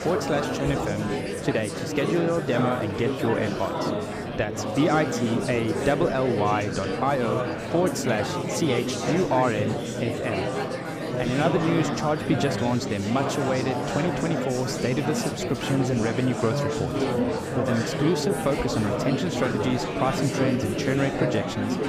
slash ChurnFM today to schedule your demo and get your AirPods. That's V I T A L L Y yio forward slash C H U R N F M. And in other news, ChargeBee just launched their much awaited 2024 State of the Subscriptions and Revenue Growth Report. With an exclusive focus on retention strategies, pricing trends, and churn rate projections,